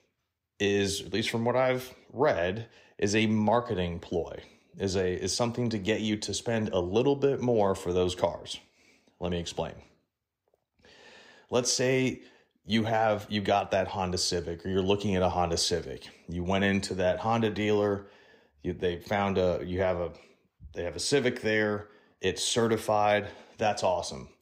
is at least from what i've read is a marketing ploy is a is something to get you to spend a little bit more for those cars let me explain let's say you have you got that Honda Civic or you're looking at a Honda Civic you went into that Honda dealer you, they found a you have a they have a Civic there. It's certified. That's awesome.